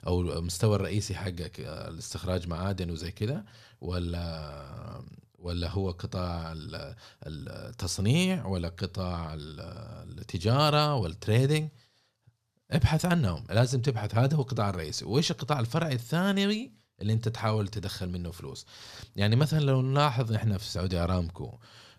او المستوى الرئيسي حقك الاستخراج معادن مع وزي كذا ولا ولا هو قطاع التصنيع ولا قطاع التجارة والتريدنج ابحث عنهم لازم تبحث هذا هو القطاع الرئيسي وإيش القطاع الفرعي الثاني اللي انت تحاول تدخل منه فلوس يعني مثلا لو نلاحظ احنا في سعودي أرامكو